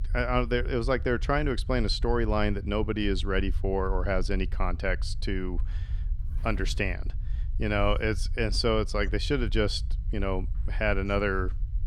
I, I, it was like they're trying to explain a storyline that nobody is ready for or has any context to understand, you know? It's, and so it's like, they should have just, you know, had another,